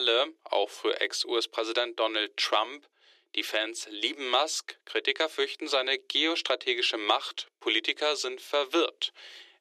auch für Ex-US-Präsident Donald Trump. Die Fans lieben Musk. Kritiker fürchten seine geostrategische Macht. Politiker sind verwirrt.